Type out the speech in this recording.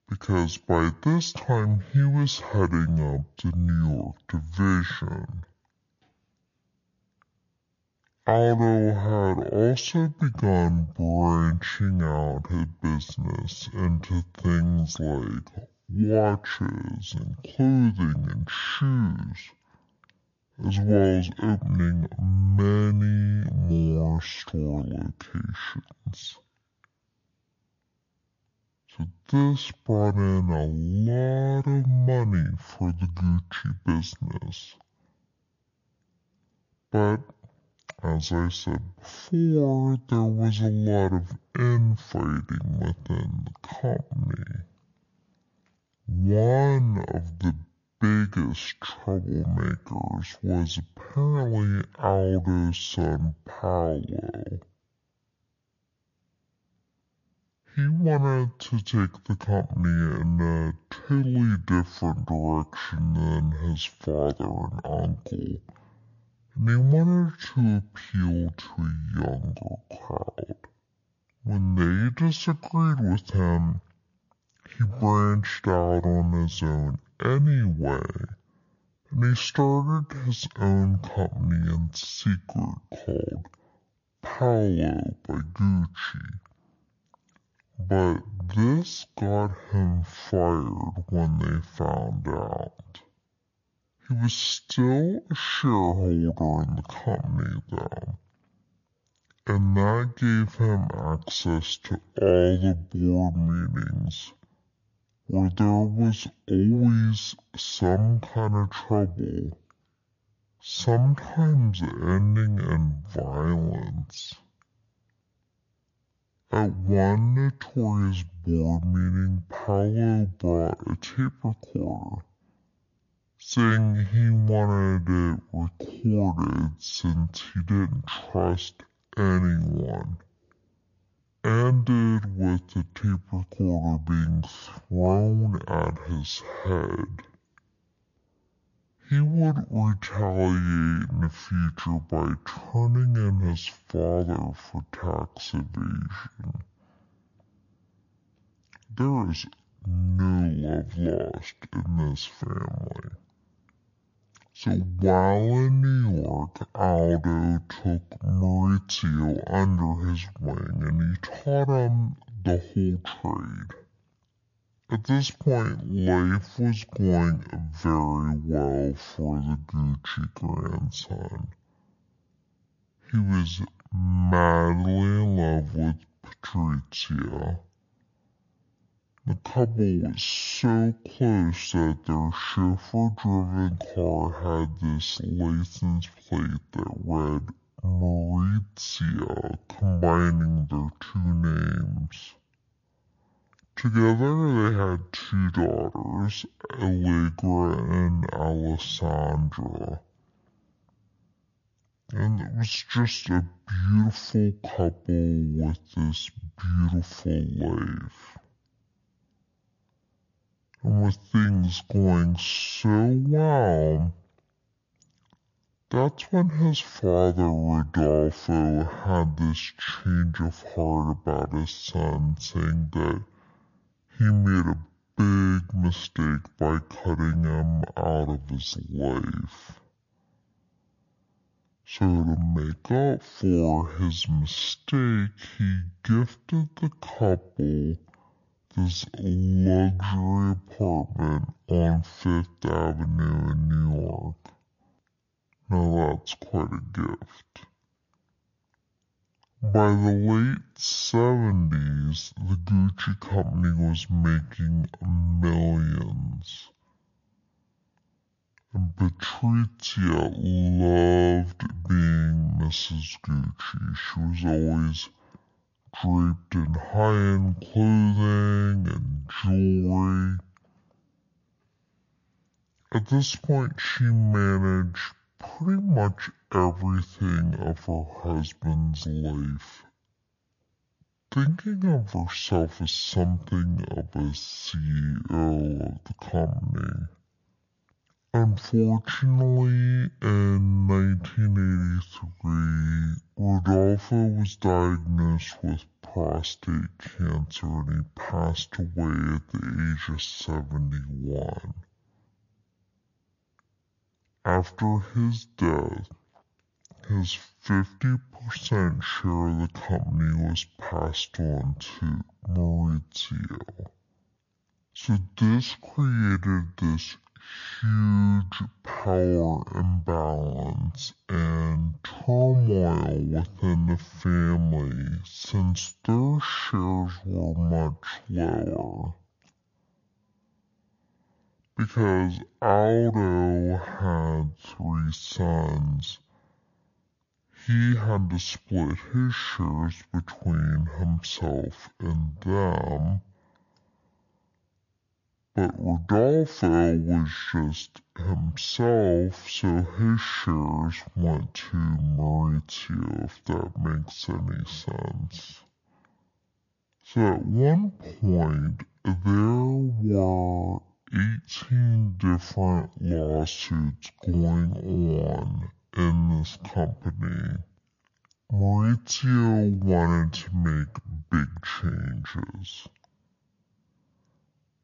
because by this time he was heading up the New York division. Aldo had also begun branching out his business into things like watches and clothing and shoes. As well as opening many more store locations. So, this brought in a lot of money for the Gucci business. But, as I said before, there was a lot of infighting within the company. One of the biggest troublemakers was apparently Aldo's son, Paolo. He wanted to take the company in a totally different direction than his father and uncle, and he wanted to appeal to a younger crowd. When they disagreed with him, he branched out on his own anyway. And he started his own company in secret called Paolo by Gucci. But this got him fired when they found out. He was still a shareholder in the company, though, and that gave him access to all the board meetings where there was always some kind of trouble, sometimes ending in violence. At one notorious board meeting, Paolo brought a tape recorder, saying he wanted it recorded since he didn't trust anyone. Ended with the tape recorder being thrown at his head. He would retaliate in the future by turning in his father for tax evasion. There is no love lost in this family. So, while in New York, Aldo took Maurizio under his wing and he taught him the whole trade. At this point, life was going very well for the Gucci grandson. He was madly in love with Patrizia. The couple was so close that their chauffeur driven car had this license plate that read Maurizio combining their two names. Together, they had two daughters, Allegra and Alessandra. And it was just a beautiful couple with this beautiful life. And with things going so well, that's when his father, Rodolfo, had this change of heart about his son, saying that he made a big mistake by cutting him out of his life. So, to make up for his mistake, he gifted the couple this luxury apartment on Fifth Avenue in New York. Now, that's quite a gift. By the late 70s, the Gucci company was making millions. And Patrizia loved being Mrs. Gucci. She was always draped in high end clothing and jewelry. At this point, she managed pretty much everything of her husband's life, thinking of herself as something of a CEO of the company. Unfortunately, in 1983, Rodolfo was diagnosed with prostate cancer and he passed away at the age of 71. After his death, his 50% share of the company was passed on to Maurizio. So, this created this huge power imbalance and turmoil within the family since their shares were much lower. Because Aldo had three sons, he had to split his shares between himself and them. But Rodolfo was just himself, so his shares went to Maurizio, if that makes any sense. So, at one point, there were 18 different lawsuits going on in this company. Maurizio wanted to make big changes.